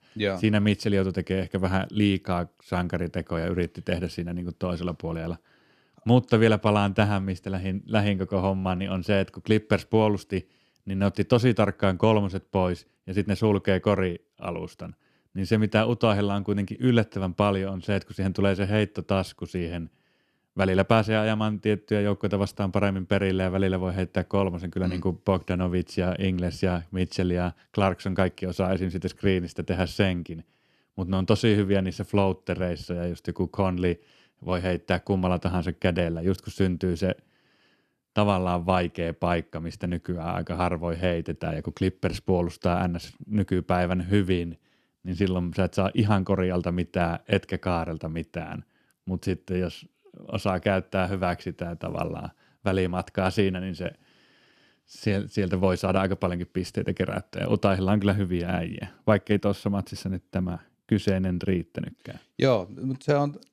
Siinä Mitchell joutui tekemään ehkä vähän liikaa sankaritekoja ja yritti tehdä siinä niin kuin toisella puolella. Mutta vielä palaan tähän, mistä lähin, lähin koko homma, niin on se, että kun Clippers puolusti, niin ne otti tosi tarkkaan kolmoset pois ja sitten ne sulkee korialustan. Niin se, mitä Utahilla on kuitenkin yllättävän paljon, on se, että kun siihen tulee se heittotasku siihen, Välillä pääsee ajamaan tiettyjä joukkoita vastaan paremmin perille ja välillä voi heittää kolmosen. Kyllä mm. niin kuin Bogdanovic ja Ingles ja Mitchell ja Clarkson kaikki osaa esim. siitä screenistä tehdä senkin. Mutta ne on tosi hyviä niissä floattereissa ja just joku Conley, voi heittää kummalla tahansa kädellä, just kun syntyy se tavallaan vaikea paikka, mistä nykyään aika harvoin heitetään. Ja kun Clippers puolustaa NS nykypäivän hyvin, niin silloin sä et saa ihan korjalta mitään, etkä kaarelta mitään. Mutta sitten jos osaa käyttää hyväksi tämä tavallaan välimatkaa siinä, niin se, sieltä voi saada aika paljonkin pisteitä kerättyä. Utaihilla on kyllä hyviä äijä, vaikka ei tuossa matsissa nyt tämä... Kyseinen riittänytkään. Joo, mutta se on,